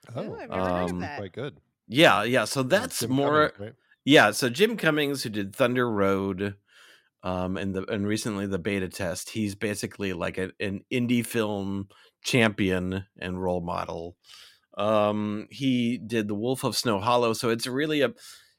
um, I've never heard of that. Yeah, yeah. So that's more Cummings, right? Yeah. So Jim Cummings, who did Thunder Road um, and the, and recently the beta test, he's basically like a, an indie film champion and role model. Um he did the wolf of snow hollow, so it's really a